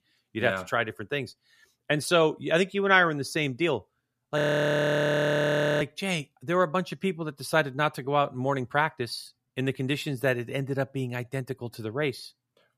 you'd yeah. have to try different things. And so I think you and I are in the same deal. Like, Jay, there were a bunch of people that decided not to go out in morning practice in the conditions that it ended up being identical to the race.